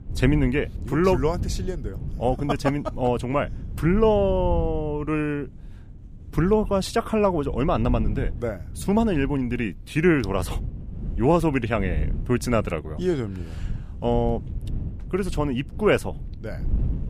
재밌는 게, 블러. 블러한테 실례인데요. 어, 근데 재밌, 어, 정말, 블러를, 블러가 시작하려고 이제 얼마 안 남았는데, 네. 수많은 일본인들이 뒤를 돌아서, 요하소비를 향해 돌진하더라고요. 이해 됩니다. 어, 그래서 저는 입구에서. 네.